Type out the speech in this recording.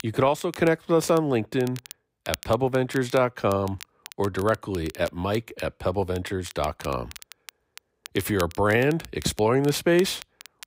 You could also connect with us on LinkedIn at Pebbleventures.com or directly at mike at If you're a brand exploring the space,